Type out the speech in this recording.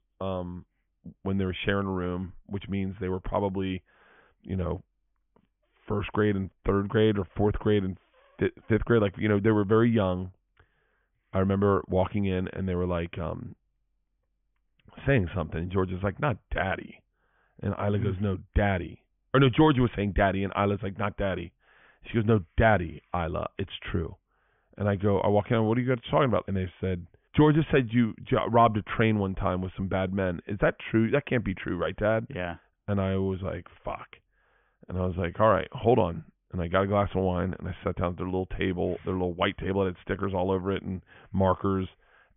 um, when they were sharing a room, which means they were probably, you know, first grade and third grade or fourth grade and f- fifth grade. Like, you know, they were very young. I remember walking in and they were like um, saying something. And George is like, not daddy. And Isla goes, no daddy. Or no, George was saying daddy. And Isla's like, not daddy. She goes, no daddy, Isla. It's true. And I go, I walk in. What are you guys talking about? And they said, George said you robbed a train one time with some bad men. Is that true? That can't be true, right, dad? Yeah. And I was like, "Fuck." And I was like, "All right, hold on." And I got a glass of wine and I sat down at their little table, their little white table that had stickers all over it and markers.